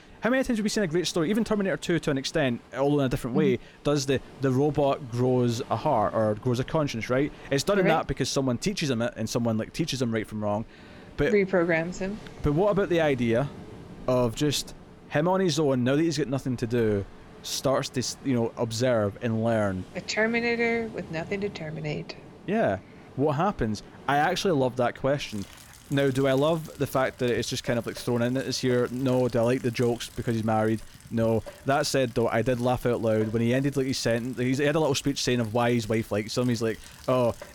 how many times we've we seen a great story, even Terminator Two to an extent, all in a different way. Mm-hmm. Does the the robot grows a heart or grows a conscience? Right? It's done in that because someone teaches him it, and someone like teaches him right from wrong. But Reprograms him. But what about the idea of just? Him on his own, now that he's got nothing to do, starts to, you know, observe and learn. A terminator with nothing to terminate. Yeah. What happens? I actually love that question. Now, do I love the fact that it's just kind of like thrown in at this here? No. Do I like the jokes because he's married? No. That said, though, I did laugh out loud when he ended, like he sent, he had a little speech saying of why his wife likes him. He's like, oh,